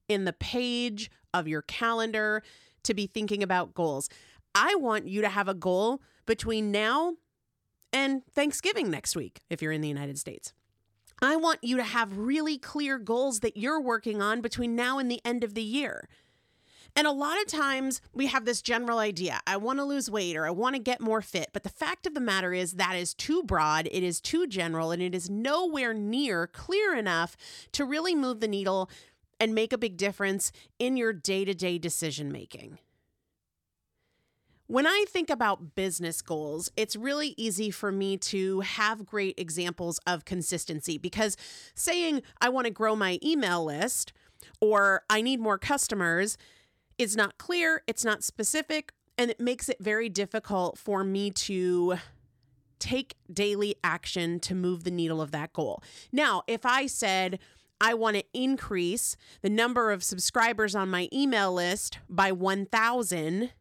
in the page of your calendar to be thinking about goals. I want you to have a goal between now and Thanksgiving next week if you're in the United States. I want you to have really clear goals that you're working on between now and the end of the year. And a lot of times we have this general idea I want to lose weight or I want to get more fit. But the fact of the matter is, that is too broad. It is too general and it is nowhere near clear enough to really move the needle and make a big difference in your day to day decision making. When I think about business goals, it's really easy for me to have great examples of consistency because saying I want to grow my email list or I need more customers is not clear, it's not specific, and it makes it very difficult for me to take daily action to move the needle of that goal. Now, if I said I want to increase the number of subscribers on my email list by 1,000,